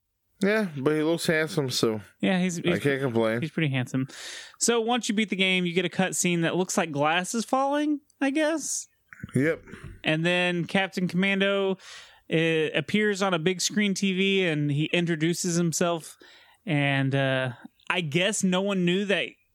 Yeah, but he looks handsome, so yeah, he's, he's I he's pretty, can't complain. He's pretty handsome. So once you beat the game, you get a cut scene that looks like glass is falling. I guess. Yep. And then Captain Commando it appears on a big screen TV, and he introduces himself. And uh I guess no one knew that.